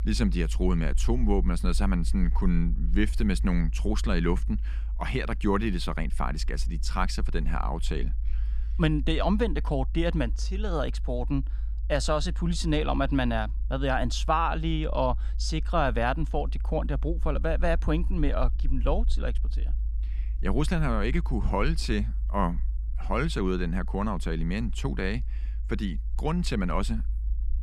ligesom de har troet med atomvåben og sådan noget, så har man sådan kunne vifte med sådan nogle trusler i luften. Og her der gjorde de det så rent faktisk, altså de trak sig fra den her aftale. Men det omvendte kort, det at man tillader eksporten, er så også et politisk om, at man er hvad ved jeg, ansvarlig og sikrer, at verden får de korn, det korn, der har brug for. Eller hvad, hvad er pointen med at give dem lov til at eksportere? Ja, Rusland har jo ikke kunne holde til at holde sig ud af den her kornaftale i mere end to dage, fordi grunden til, at man også